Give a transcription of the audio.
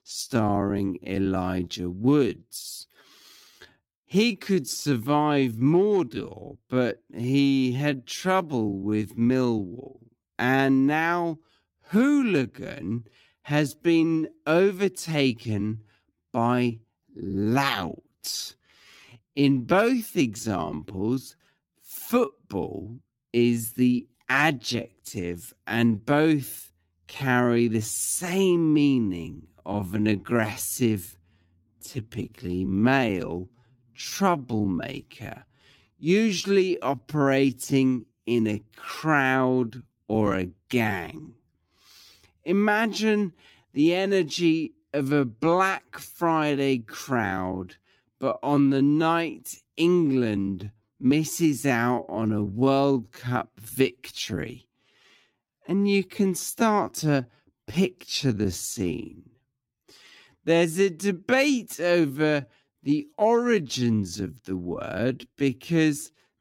starring Elijah Woods. He could survive Mordor, but he had trouble with Millwall, and now hooligan has been overtaken by lout. In both examples, football is the adjective, and both carry the same meaning of an aggressive. Typically, male troublemaker, usually operating in a crowd or a gang. Imagine the energy of a Black Friday crowd, but on the night England misses out on a World Cup victory. And you can start to picture the scene. There's a debate over the origins of the word because